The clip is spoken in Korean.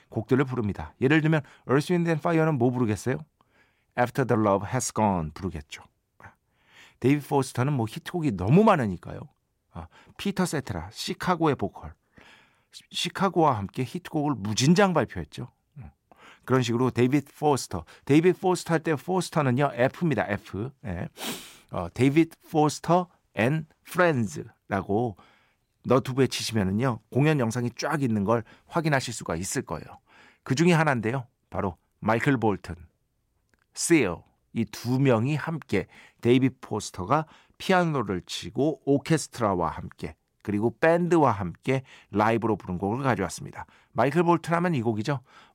곡들을 부릅니다. 예를 들면 얼스윈 f 파이어는 뭐 부르겠어요? After the Love Has Gone 부르겠죠. 데이비드 포스터는 뭐 히트곡이 너무 많으니까요. 피터 세테라 시카고의 보컬 시카고와 함께 히트곡을 무진장 발표했죠. 그런 식으로, 데이빗 포스터. 데이빗 포스터 할때 포스터는요, F입니다, F. 데이빗 포스터 앤 프렌즈라고 너튜브에 치시면은요, 공연 영상이 쫙 있는 걸 확인하실 수가 있을 거예요. 그 중에 하나인데요, 바로 마이클 볼튼, s e 이두 명이 함께, 데이빗 포스터가 피아노를 치고 오케스트라와 함께, 그리고 밴드와 함께 라이브로 부른 곡을 가져왔습니다. 마이클 볼튼하면 이 곡이죠.